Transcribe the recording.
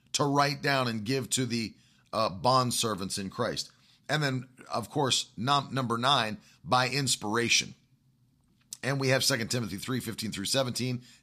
to write down and give to the uh bond servants in christ and then of course nom- number nine by inspiration and we have second timothy 3 15 through 17